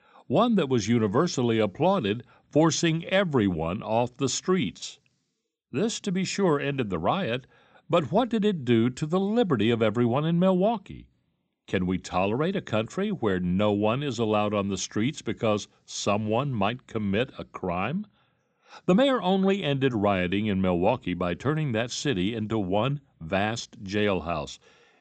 one that was universally applauded, forcing everyone off the streets. This, to be sure, ended the riot, but what did it do to the liberty of everyone in Milwaukee? Can we tolerate a country where no one is allowed on the streets because someone might commit a crime? The mayor only ended rioting in Milwaukee by turning that city into one vast jailhouse,